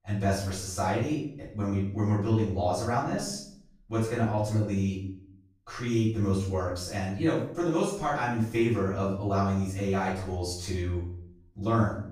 and best for society when we when we're building laws around this, what's going to ultimately create the most works? And you know, for the most part, I'm in favor of allowing these AI tools to learn